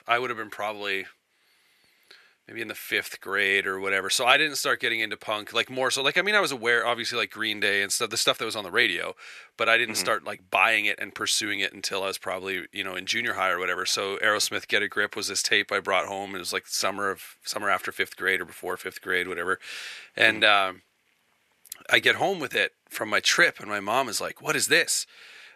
I would have been probably maybe in the fifth grade or whatever. So I didn't start getting into punk like more. So like, I mean, I was aware obviously like green day and stuff, the stuff that was on the radio, but I didn't mm-hmm. start like buying it and pursuing it until I was probably, you know, in junior high or whatever. So Aerosmith get a grip was this tape I brought home. It was like summer of summer after fifth grade or before fifth grade, whatever. Mm-hmm. And, um, uh, I get home with it from my trip and my mom is like, what is this?